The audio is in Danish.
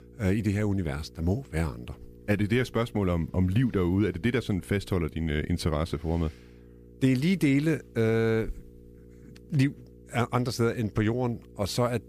øh, i det her univers. Der må være andre. Er det det her spørgsmål om, om liv derude, er det det, der sådan fastholder din øh, interesse for mig? Det er lige dele øh, liv er andre steder end på jorden, og så er